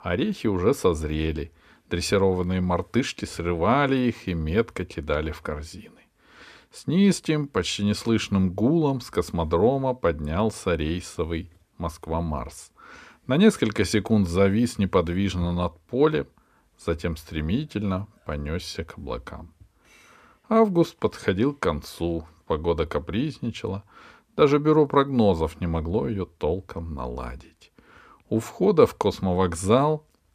Орехи уже созрели. Дрессированные мартышки срывали их и метко кидали в корзины. С низким, почти неслышным гулом с космодрома поднялся рейсовый «Москва-Марс». На несколько секунд завис неподвижно над полем, затем стремительно понесся к облакам. Август подходил к концу, погода капризничала, даже бюро прогнозов не могло ее толком наладить. У входа в космовокзал